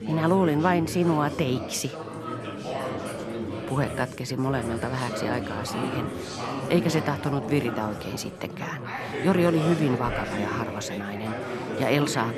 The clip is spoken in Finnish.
Minä luulin vain sinua teiksi. Puhe katkesi molemmilta vähäksi aikaa siihen. Eikä se tahtonut viritä oikein sittenkään. Jori oli hyvin vakava ja harvasanainen, ja Elsaa